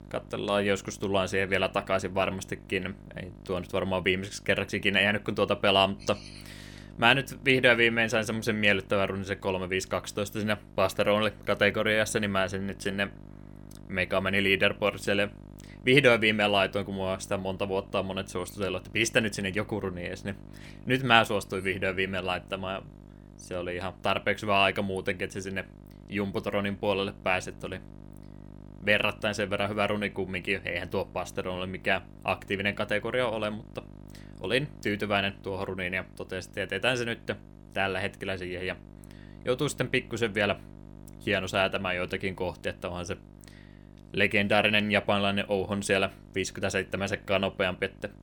katsellaan, joskus tullaan siihen vielä takaisin varmastikin. Ei tuo nyt varmaan viimeiseksi kerraksikin jäänyt kun tuota pelaa, mutta Mä nyt vihdoin viimein sain semmoisen miellyttävän runnin se 3512 sinne Pasteronille kategoriassa, niin mä sen nyt sinne Mega meni Leaderboardselle vihdoin viimein laitoin, kun mua sitä monta vuotta on monet suostuivat, että pistä nyt sinne joku runi edes, nyt mä suostuin vihdoin viimein laittamaan, ja se oli ihan tarpeeksi vaan aika muutenkin, että se sinne Jumputronin puolelle pääsit, oli verrattain sen verran hyvä runi kumminkin, eihän tuo Buster mikään aktiivinen kategoria ole, mutta olin tyytyväinen tuohon runiin ja totesin, että jätetään se nyt tällä hetkellä siihen. Ja joutuu sitten pikkusen vielä hieno säätämään joitakin kohti, että onhan se legendaarinen japanilainen ouhon siellä 57 sekkaa nopeampi, että